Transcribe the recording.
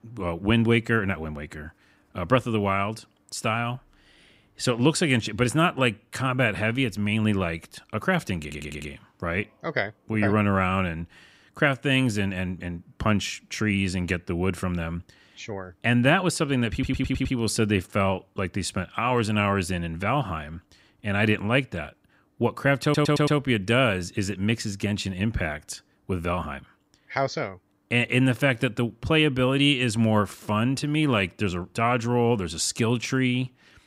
well, Wind Waker, not Wind Waker, uh, Breath of the Wild style. So it looks like Genshin, it, but it's not like combat heavy. It's mainly like a crafting game, right? Okay, where you right. run around and craft things and, and and punch trees and get the wood from them. Sure. And that was something that people said they felt like they spent hours and hours in in Valheim and I didn't like that. What Craftopia does is it mixes Genshin Impact with Valheim. How so? In the fact that the playability is more fun to me like there's a dodge roll, there's a skill tree,